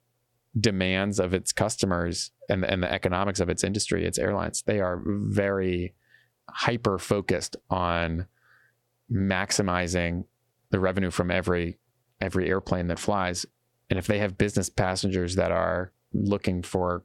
demands of its customers and, and the economics of its industry, its airlines they are very hyper focused on maximizing the revenue from every every airplane that flies and if they have business passengers that are looking for